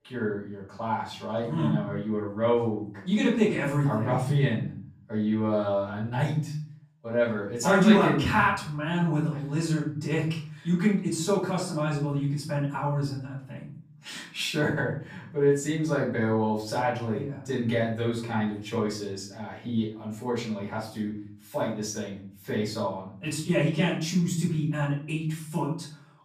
your, your class right mm. you know are you a rogue you get to pick everything. a ruffian are you a, a knight whatever it's like a in- cat man with a lizard dick you can it's so customizable you can spend hours in that thing sure but it seems like beowulf sadly yeah. didn't get those kind of choices uh, he unfortunately has to fight this thing face on it's yeah he can't choose to be an eight foot